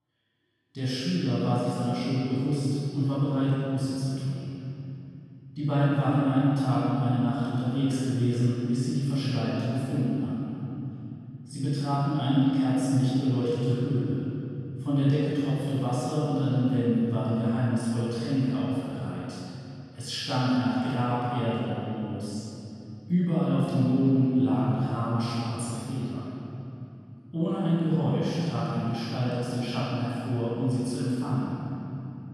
Der Schüler war sich seiner Schuld bewusst und war bereit, Buße zu tun. Die beiden waren einen Tag und eine Nacht unterwegs gewesen, bis sie die Verschleierte gefunden hatten. Sie betraten eine mit Kerzenlicht beleuchtete Höhle, von der Decke tropfte Wasser und an den Wänden waren geheimnisvolle Tränke aufgereiht, es stank nach Graberde und Moos, überall auf dem Boden lagen rabenschwarze Federn. Ohne ein Geräusch trat eine Gestalt aus den Schatten hervor, um sie zu empfangen,